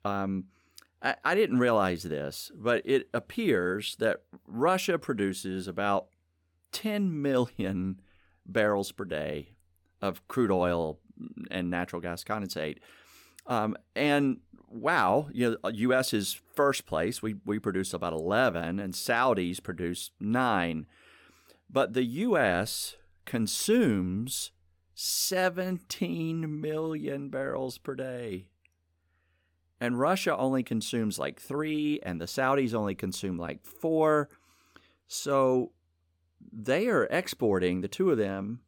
Um, I didn't realize this, but it appears that Russia produces about 10 million barrels per day of crude oil and natural gas condensate. Um, and wow, you know, U.S. is first place. We we produce about 11, and Saudis produce nine. But the U.S. consumes 17 million barrels per day. And Russia only consumes like three, and the Saudis only consume like four, so they are exporting. The two of them